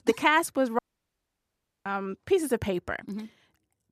the cast was writing um, pieces of paper.